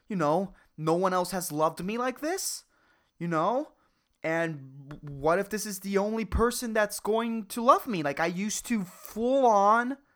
you know, no one else has loved me like this, you know? And what if this is the only person that's going to love me? Like I used to full on,